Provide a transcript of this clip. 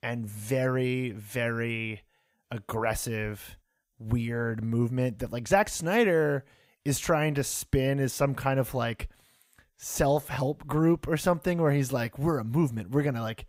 and very very aggressive, weird movement that like Zack Snyder is trying to spin as some kind of like. Self help group or something where he's like, "We're a movement. We're gonna like